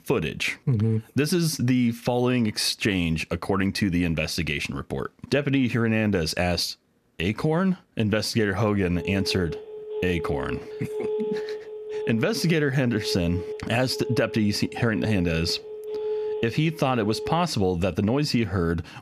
footage. Mm-hmm. This is the following exchange according to the investigation report. Deputy Hernandez asked, Acorn? Investigator Hogan answered, Acorn. Investigator Henderson asked Deputy Hernandez, if he thought it was possible that the noise he heard,